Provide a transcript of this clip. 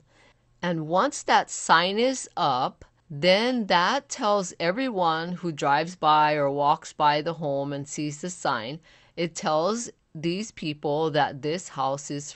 and once that sign is up then that tells everyone who drives by or walks by the home and sees the sign it tells these people that this house is